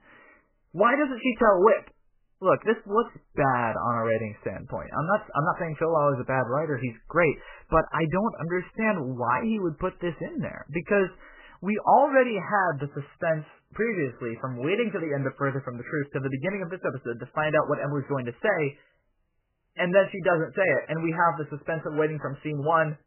Why doesn't she tell Wit, look, this looks bad on a writing standpoint? I'm not-I'm not saying Phil is a bad writer, he's great, but I don't understand why he would put this in there. Because we already had the suspense previously from waiting to the end of Further From the Truth to the beginning of this episode to find out what Emily's going to say, and then she doesn't say it, and we have the suspense of waiting from scene one